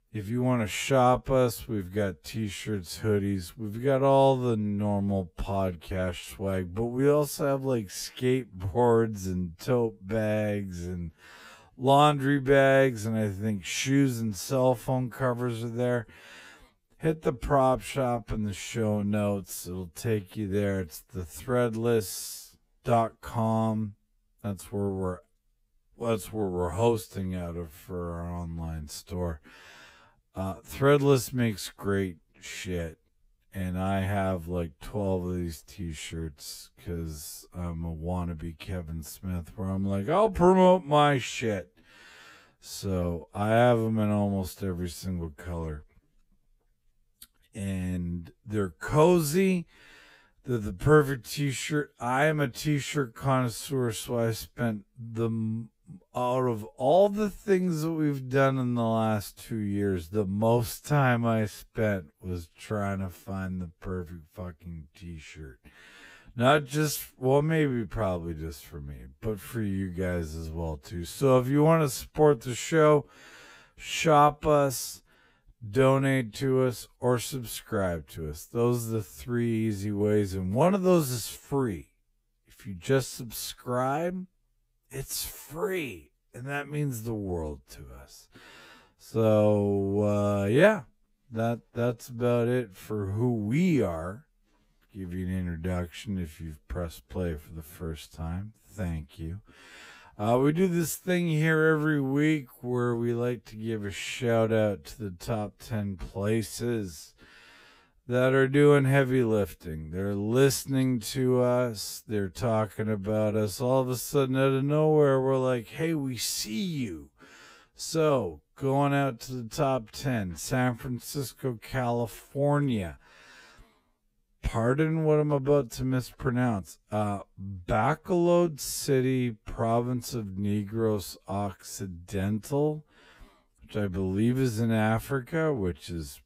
if you want to shop us we've got t-shirts hoodies we've got all the normal podcast swag but we also have like skateboards and tote bags and laundry bags and i think shoes and cell phone covers are there hit the prop shop in the show notes it'll take you there it's the threadless.com that's where we're that's where we're hosting out of for our online store uh, threadless makes great shit and i have like 12 of these t-shirts because i'm a wannabe kevin smith where i'm like i'll promote my shit so i have them in almost every single color and they're cozy the perfect t-shirt i am a t-shirt connoisseur so i spent the out of all the things that we've done in the last two years the most time i spent was trying to find the perfect fucking t-shirt not just well maybe probably just for me but for you guys as well too so if you want to support the show shop us donate to us or subscribe to us those are the three easy ways and one of those is free if you just subscribe it's free and that means the world to us so uh, yeah that, that's about it for who we are Give you an introduction if you've pressed play for the first time. Thank you. Uh, we do this thing here every week where we like to give a shout out to the top ten places that are doing heavy lifting. They're listening to us. They're talking about us. All of a sudden, out of nowhere, we're like, "Hey, we see you!" So, going out to the top ten: San Francisco, California. Pardon what I'm about to mispronounce. Uh, Bacolod City, Province of Negros Occidental, which I believe is in Africa, which is